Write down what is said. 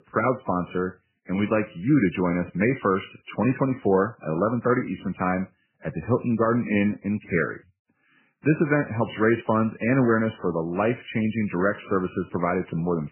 proud sponsor, and we'd like you to join us May first, twenty twenty four, at eleven thirty Eastern Time at the Hilton Garden Inn in Kerry. This event helps raise funds and awareness for the life changing direct services provided to more than